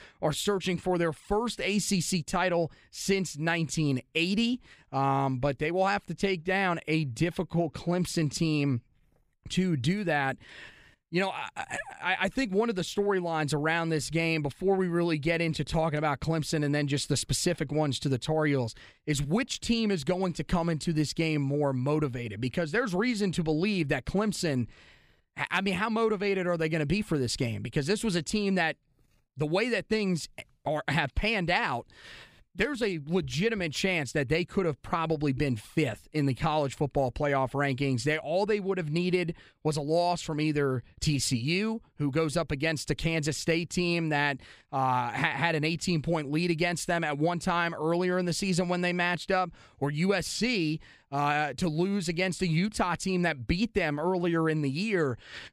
are searching for their first ACC title since 1980, um, but they will have to take down a difficult Clemson team to do that. You know, I, I think one of the storylines around this game before we really get into talking about Clemson and then just the specific ones to the Tar Heels, is which team is going to come into this game more motivated because there's reason to believe that Clemson. I mean, how motivated are they going to be for this game? Because this was a team that, the way that things are have panned out. There's a legitimate chance that they could have probably been fifth in the college football playoff rankings. They all they would have needed was a loss from either TCU, who goes up against a Kansas State team that uh, ha- had an 18 point lead against them at one time earlier in the season when they matched up, or USC. Uh, to lose against a Utah team that beat them earlier in the year.